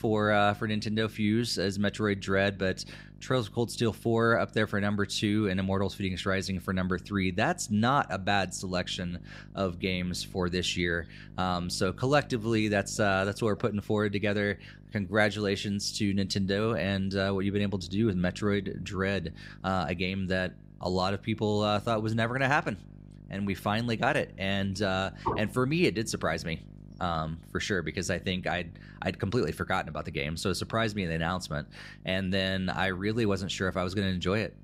uh, for Nintendo: Fuse is Metroid Dread, but Trails of Cold Steel Four up there for number two, and Immortals: Fading Rising for number three. That's not a bad selection of games for this year. Um, so collectively, that's uh, that's what we're putting forward together. Congratulations to Nintendo and uh, what you've been able to do with Metroid Dread, uh, a game that a lot of people uh, thought was never going to happen, and we finally got it. And uh, and for me, it did surprise me. Um, for sure, because I think I'd I'd completely forgotten about the game, so it surprised me in the announcement. And then I really wasn't sure if I was gonna enjoy it,